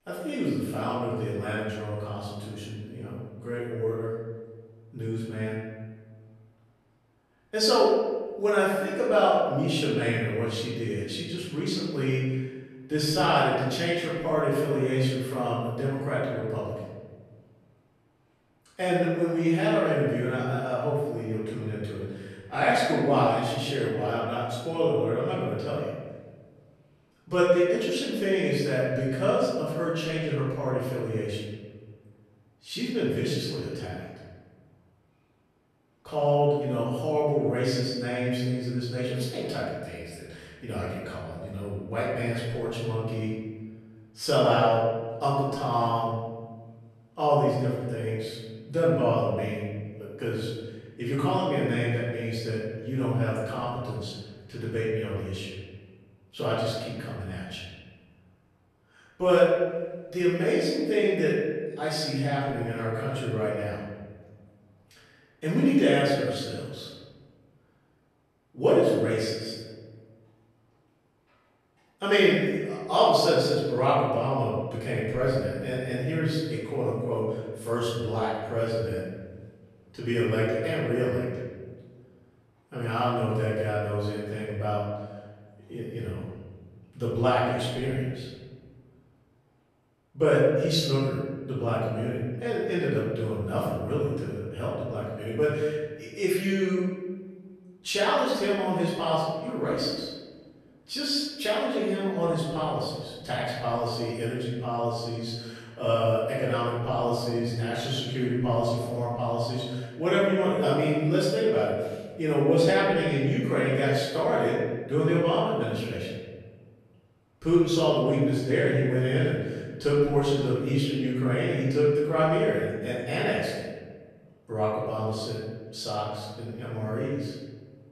I think he was the founder of the Atlanta Journal Constitution, you know, great orator, newsman. And so when I think about Misha Maynard and what she did, she just recently decided to change her party affiliation from Democrat to Republican. And when we had our interview and I, I, hopefully you'll tune into it I asked her why, and she shared why. I 'm not spoiler alert. I 'm not going to tell you. But the interesting thing is that because of her changing her party affiliation, she's been viciously attacked called, you know, horrible racist names, things of this nature. Same type of things that, you know, I get called, you know, white man's porch monkey, sellout, Uncle Tom, all these different things. Doesn't bother me because if you're calling me a name, that means that you don't have the competence to debate me on the issue. So I just keep coming at you. But the amazing thing that I see happening in our country right now and we need to ask ourselves what is racist i mean all of a sudden since barack obama became president and, and here's a quote unquote first black president to be elected and reelected i mean i don't know if that guy knows anything about you know the black experience but he snookered the black community and ended up doing nothing really to help the black community. But if you challenged him on his policy, you're a racist. Just challenging him on his policies, tax policy, energy policies, uh, economic policies, national security policy, foreign policies, whatever you want. I mean, let's think about it. You know, what's happening in Ukraine got started during the Obama administration. Putin saw the weakness there and he went in and, Took portions of eastern Ukraine and he took the Crimea and, and annexed it. Barack Obama sent socks and MREs.